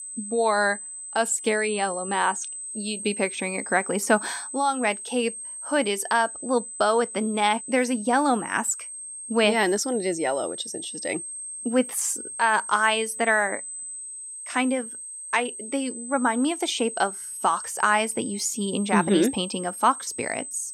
wore a scary yellow mask, you'd be picturing it correctly. So long, red cape, hood is up, little bow at the neck. There's a yellow mask with yeah, and this one it is yellow, which is interesting. With uh, eyes that are kind of I they remind me of the shape of fox eyes that you see in Japanese mm-hmm. painting of fox spirits.